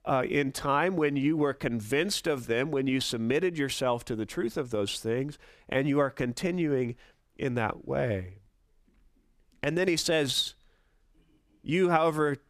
uh, in time when you were convinced of them when you submitted yourself to the truth of those things and you are continuing in that way. And then he says, You, however,